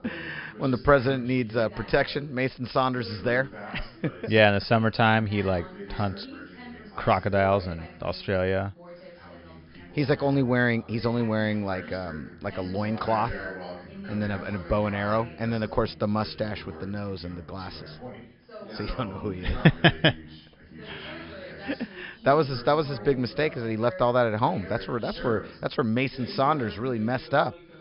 when the president needs uh, protection mason saunders is there yeah in the summertime he like hunts crocodiles in australia he's like only wearing he's only wearing like, um, like a loincloth and then a, and a bow and arrow, and then of course the mustache with the nose and the glasses, so you don't know who he is. that was his, that was his big mistake is that he left all that at home. That's where that's where that's where Mason Saunders really messed up.